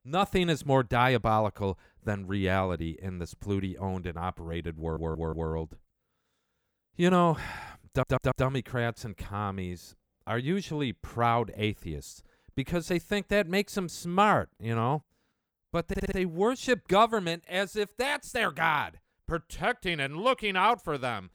Nothing is more diabolical than reality in this Pluty owned and operated world. You know, dummy crats and commies are usually proud atheists because they think that makes them smart, you know? But they worship government as if that's their god, protecting and looking out for them.